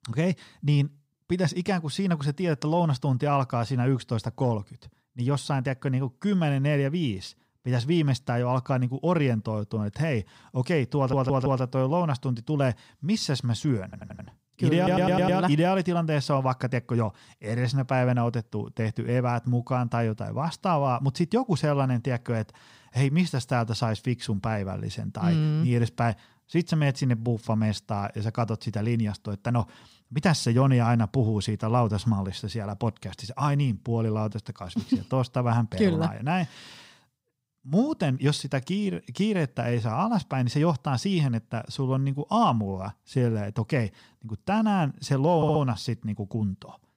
okei? niin pitäisi ikään kuin siinä, kun se tiedät, että lounastunti alkaa siinä 11.30, niin jossain niin 10.45, Pitäisi viimeistään jo alkaa niin orientoitua, että hei, okei, tuolta tuo lounastunti tulee, missäs mä syön? Idea ideaalitilanteessa on vaikka tiedätkö, jo edellisenä päivänä otettu, tehty eväät mukaan tai jotain vastaavaa, mutta sitten joku sellainen, tiedätkö, että hei, mistä täältä saisi fiksun päivällisen tai mm. niin edespäin. Sitten sä menet sinne buffamestaan ja sä katsot sitä linjastoa, että no, mitä se Joni aina puhuu siitä lautasmallista siellä podcastissa. Ai niin, puoli kasviksi ja tuosta vähän pelaa ja näin. Muuten, jos sitä kiir- kiirettä ei saa alaspäin, niin se johtaa siihen, että sulla on niinku aamulla siellä, että okei, niinku tänään se lounas sit niinku kuntoon.